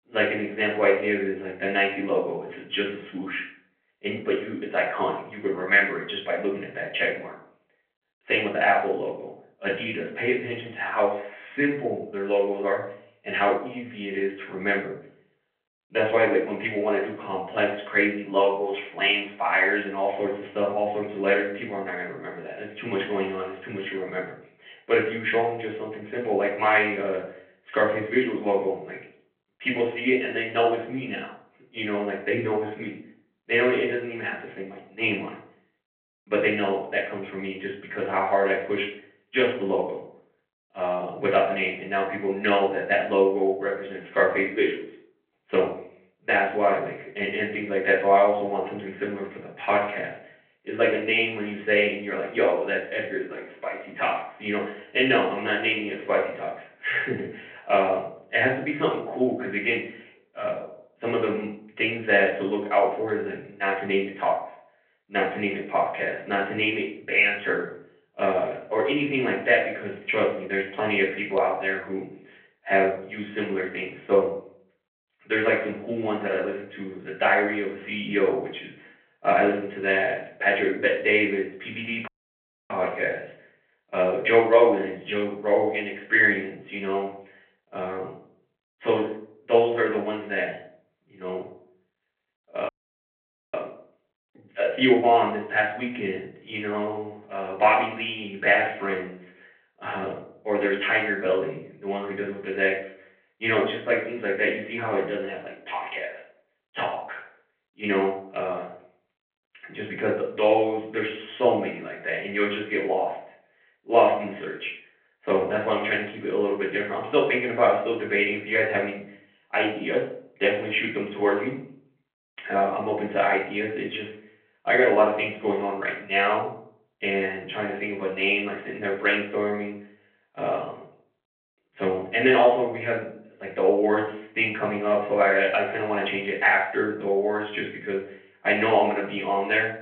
like an example I give is like the Nike logo, it's just a swoosh and but you it's iconic. You can remember it just by looking at that check mark. Same with the Apple logo. Adidas, pay attention to how simple their logos are and how easy it is to remember that's why like when people want to do complex crazy logos flames fires and all sorts of stuff all sorts of lettering people are not going to remember that it's too much going on it's too much to remember but if you show them just something simple like my uh, scarface visuals logo like people see it and they know it's me now you know like they know it's me they don't it doesn't even have to say my name on it but they know that comes from me just because how hard i pushed just the logo uh, without the name and now people know that that logo represents scarface visuals so that's why, like, and, and things like that. So, I also want something similar for the podcast. It's like a name when you say, and you're like, yo, that's Edgar's, like, Spicy Talks, you know? And no, I'm not naming it Spicy Talks. um, it has to be something cool. Cause again, uh, some of the things that to look out for is like not to name it Talks, not to name it Podcast, not to name it Banter uh, or anything like that. Because trust me, there's plenty of people out there who have used similar things. So, there's like some cool ones that I listen to The Diary of a CEO, which is, uh, I listen to that. Patrick Bet David's PBD podcast. Uh, Joe Rogan, it's Joe Rogan Experience, you know. Um, so those are the ones that, you know, uh, Theo Vaughn this past weekend, you know, uh, Bobby Lee, Bad Friends, uh, or there's Tiger Belly, the one who does with his ex, you know, just like things like that. You see how it doesn't have like podcasts talk you know uh just because th- those there's so many like that and you'll just get lost lost in the search so that's why i'm trying to keep it a little bit different i'm still thinking about still debating if you guys have any ideas definitely shoot them towards me uh, i'm open to ideas it's just i got a lot of things going on right now and trying to think of a name like sitting there brainstorming uh, so and then also we have like the awards thing coming up so i i kind of want to change it after the awards just because i know i'm gonna be on there